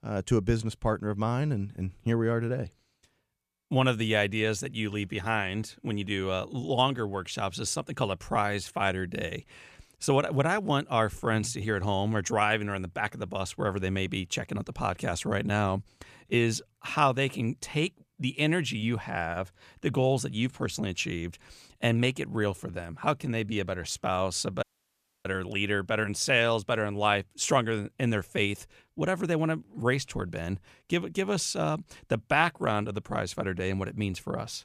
uh, to a business partner of mine. And, and here we are today. One of the ideas that you leave behind when you do uh, longer workshops is something called a prize fighter day. So what what I want our friends to hear at home or driving or in the back of the bus wherever they may be checking out the podcast right now is how they can take the energy you have the goals that you've personally achieved and make it real for them. How can they be a better spouse, a better leader, better in sales, better in life, stronger in their faith? Whatever they want to race toward, Ben, give give us uh, the background of the prize fighter day and what it means for us.